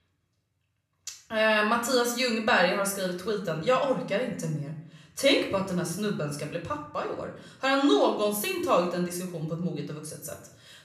Uh, Mattias Ljungberg har skrivit tweeten “Jag orkar inte mer. Tänk på att den här snubben ska bli pappa i år. Har han någonsin tagit en diskussion på ett moget och vuxet sätt?”